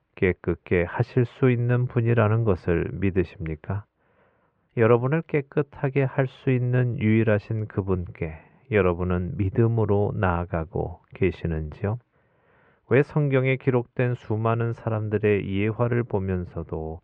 깨끗게 하실 수 있는 분이라는 것을 믿으십니까? 여러분을 깨끗하게 할수 있는 유일하신 그분께 여러분은 믿음으로 나아가고 계시는지요? 왜 성경에 기록된 수많은 사람들의 이해화를 보면서도